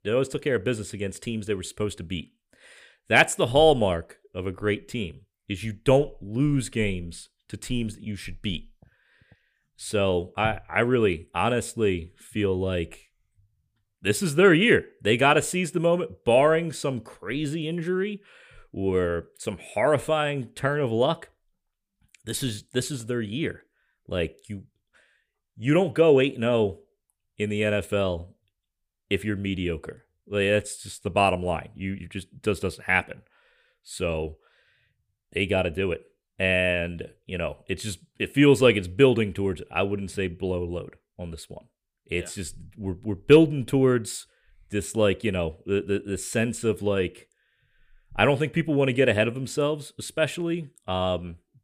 they always took care of business against teams they were supposed to beat. That's the hallmark of a great team: is you don't lose games to teams that you should beat. So I, I really honestly feel like this is their year they gotta seize the moment barring some crazy injury or some horrifying turn of luck this is this is their year like you you don't go 8-0 in the nfl if you're mediocre like that's just the bottom line you, you just, it just doesn't happen so they gotta do it and you know it's just it feels like it's building towards it. i wouldn't say blow load on this one it's yeah. just we're we're building towards this like, you know, the, the the sense of like I don't think people want to get ahead of themselves, especially. Um,